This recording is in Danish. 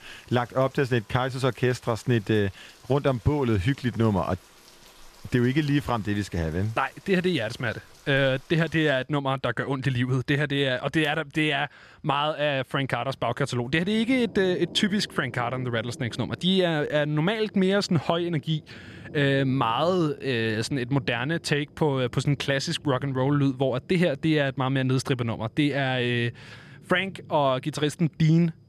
lagt op til sådan et Kaisers sådan snit øh, rundt om bålet, hyggeligt nummer. Og det er jo ikke lige frem det vi skal have, vel? Nej, det her det hjertesmerten. Øh, det her det er et nummer der gør ondt i livet. Det her det er og det er det er meget af Frank Carter's bagkatalog. Det her det er ikke et et typisk Frank Carter and the Rattlesnakes nummer. De er er normalt mere sådan høj energi. Øh, meget øh, sådan et moderne take på på sådan klassisk rock and roll lyd, hvor at det her det er et meget mere nedstrippet nummer. Det er øh, Frank og gitaristen Dean,